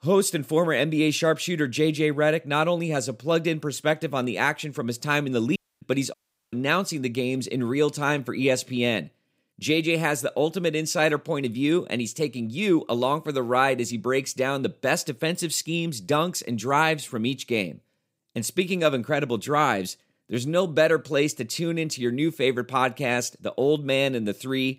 Host and former NBA sharpshooter J.J. Reddick not only has a plugged in perspective on the action from his time in the league, but he's announcing the games in real time for ESPN. JJ has the ultimate insider point of view, and he's taking you along for the ride as he breaks down the best defensive schemes, dunks, and drives from each game. And speaking of incredible drives, there's no better place to tune into your new favorite podcast, The Old Man and the Three,